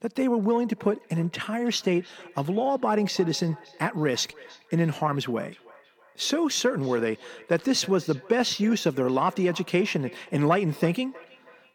they were willing to put an entire state of law abiding citizens at risk and in harm's way. So certain were they that this was the best use of their lofty education and enlightened thinking